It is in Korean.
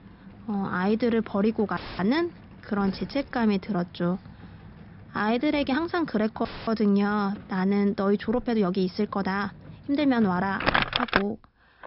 어, 아이들을 버리고 가는 그런 죄책감이 들었죠. 아이들에게 항상 그랬거든요. 나는 너희 졸업해도 여기 있을 거다. 힘들면 와라. 하고.